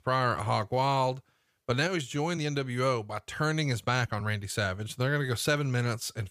prior at hog wild but now he's joined the nwo by turning his back on randy savage they're going to go seven minutes and